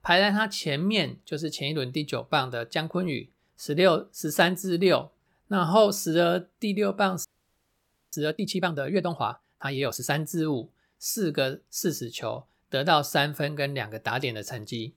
排在他前面就是前一轮第九棒的姜坤宇十六十三支六，然后时而第六棒，时而第七棒的岳东华，他也有十三支五，四个四十球得到三分跟两个打点的成绩